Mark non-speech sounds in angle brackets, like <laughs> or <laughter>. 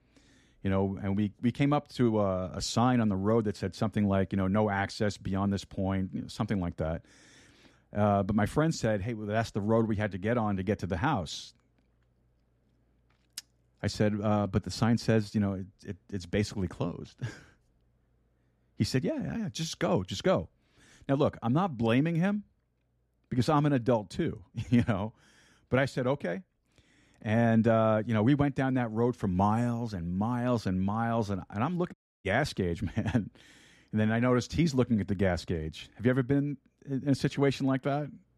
you know and we, we came up to a, a sign on the road that said something like you know no access beyond this point you know, something like that uh, but my friend said hey well, that's the road we had to get on to get to the house i said uh, but the sign says you know it, it, it's basically closed <laughs> he said yeah, yeah yeah just go just go now look i'm not blaming him because i'm an adult too you know but i said okay and, uh, you know, we went down that road for miles and miles and miles. And, and I'm looking gas gauge, man. And then I noticed he's looking at the gas gauge. Have you ever been in a situation like that?